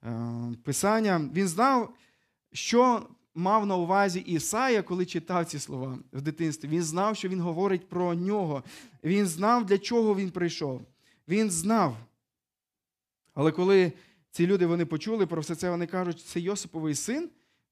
Писання. Він знав, що Мав на увазі Ісая, коли читав ці слова в дитинстві, він знав, що він говорить про нього. Він знав, для чого він прийшов. Він знав. Але коли ці люди вони почули про все це, вони кажуть, це Йосиповий син,